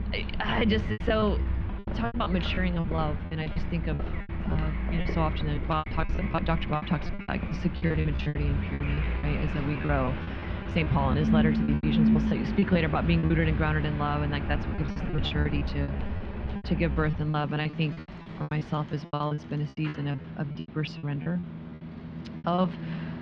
yeah. I just it's so talk about maturing of love, and I just think of. Uh, you know so often that dr bob talks about that like the security maturity and purity right as that we grow st paul in his letter to the ephesians will speak later about being rooted and grounded in love and like that's what gives us the maturity to to give birth in love and i think for myself as well it's been a season of of deeper surrender of